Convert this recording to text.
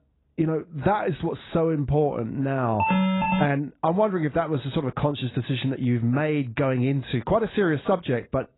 you know, that is what's so important now and i'm wondering if that was a sort of conscious decision that you've made going into quite a serious subject but